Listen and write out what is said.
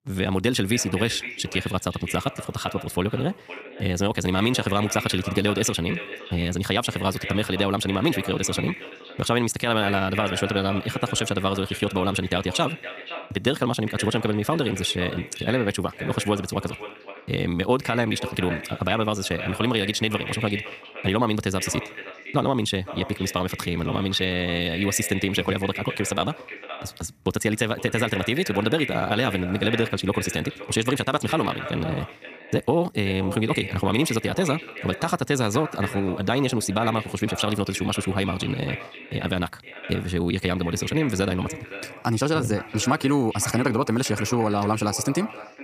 והמודל של ויסי דורש שתהיה חברת סטארט-אפ מוצלחת לפחות אחת בפורטפוליו כנראה. אה, אז אני אומר אוקיי אז אני מאמין שהחברה המוצלחת שלי תתגלה עוד עשר שנים. אה, אז אני חייב שהחברה הזאת תתמך על ידי העולם שאני מאמין יקרה עוד עשר שנים. ועכשיו אני מסתכל על, על הדבר הזה ואני שואל את הבן אדם איך אתה חושב שהדבר הזה הולך לחיות בעולם שאני תיארתי עכשיו. בדרך כלל מה שאני, התשובות שאני מקבל מפאונדרים זה שהם, אלה באמת תשובה, כי הם לא חשבו על זה בצורה כזאת. מאוד קל להם להשתכנע, כאילו הבעיה בדבר הזה זה שהם יכולים להגיד שני דברים, או שהם יכולים להגיד, אני לא מאמין בתזה הבסיסית. לא, אני לא מאמין שיהיה פיק במספר המפתחים, אני לא מאמין שיהיו אסיסטנטים שהכל יעבור דרכה, כאילו סבבה. אז, אז בוא תציע לי צבע, ת, תזה אלטרנטיבית ובוא נדבר איתה עליה ונגלה בדרך כלל שהיא לא קונסיסטנטית, או שיש דברים שאתה בעצמך לא מאמין, כן? זה או אה, אנחנו מגיע, אוקיי אנחנו מאמינים שזאת תהיה התזה אבל תחת התזה הזאת אנחנו עדיין יש לנו סיבה למה אנחנו חושבים שאפשר לבנות איזשהו משהו שהוא היי אה, מרג'ין אה, וענק אה, ושהוא יהיה קיים גם עוד 10 שנים וזה עדיין לא מצאתי. אני שואל שאלה זה, yeah. נשמע כאילו השחקניות הגדולות הם אלה שיחלשו על העולם של האסיסטנטים